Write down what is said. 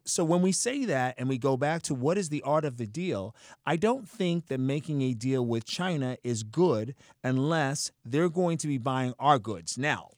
so when we say that and we go back to what is the art of the deal, I don't think that making a deal with China is good unless they're going to be buying our goods. Now,